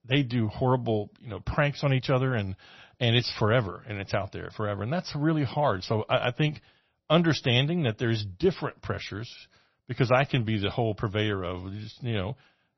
they do horrible, you know, pranks on each other, and and it's forever, and it's out there forever, and that's really hard. So I, I think understanding that there's different pressures because I can be the whole purveyor of, just, you know,